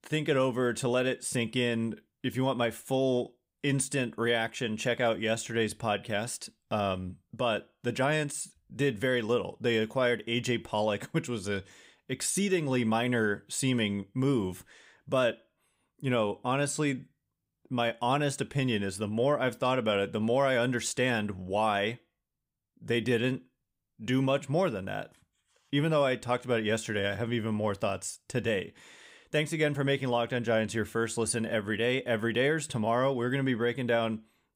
think it over, to let it sink in. If you want my full instant reaction, check out yesterday's podcast. Um, but the Giants did very little. They acquired AJ Pollock, which was an exceedingly minor seeming move. But, you know, honestly, my honest opinion is: the more I've thought about it, the more I understand why they didn't do much more than that. Even though I talked about it yesterday, I have even more thoughts today. Thanks again for making Lockdown Giants your first listen every day, every day or tomorrow. We're going to be breaking down